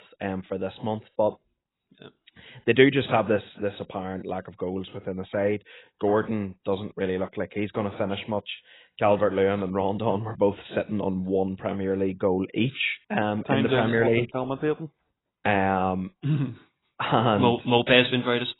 um for this month. But yeah. they do just have this this apparent lack of goals within the side. Gordon doesn't really look like he's going to finish much. Calvert Lewin and Rondon were both sitting on one Premier League goal each um Can in the Premier League. Comment, um. And Mope has been very